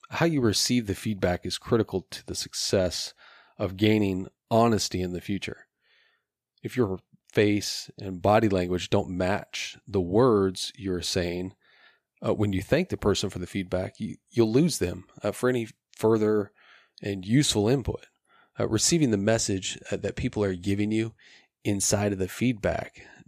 How you receive the feedback is critical to the success of gaining honesty in the future. If your face and body language don't match the words you're saying, uh, when you thank the person for the feedback, you, you'll lose them uh, for any further and useful input. Uh, receiving the message uh, that people are giving you inside of the feedback